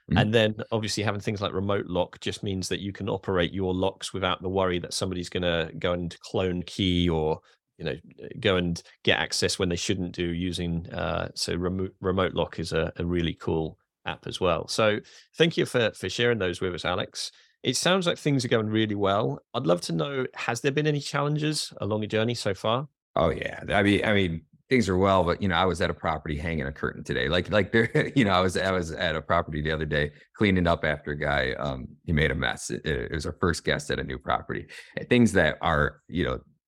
and then obviously having things like remote lock just means that you can operate your locks without the worry that somebody's going to go and clone key or you know go and get access when they shouldn't do using uh, so remo- remote lock is a, a really cool app as well. So thank you for for sharing those with us, Alex. It sounds like things are going really well. I'd love to know, has there been any challenges along the journey so far? Oh yeah. I mean I mean things are well, but you know, I was at a property hanging a curtain today. Like like there, you know, I was I was at a property the other day cleaning up after a guy um he made a mess. It, it was our first guest at a new property. Things that are, you know,